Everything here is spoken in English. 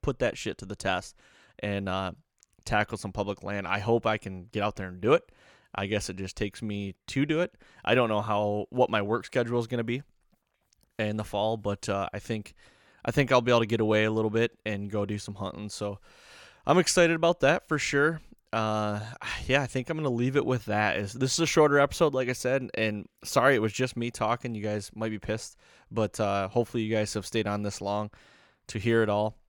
Put that shit to the test and uh, tackle some public land. I hope I can get out there and do it. I guess it just takes me to do it. I don't know how what my work schedule is going to be in the fall, but uh, I think I think I'll be able to get away a little bit and go do some hunting. So I'm excited about that for sure. Uh, yeah, I think I'm going to leave it with that. Is this is a shorter episode, like I said, and sorry it was just me talking. You guys might be pissed, but uh, hopefully you guys have stayed on this long to hear it all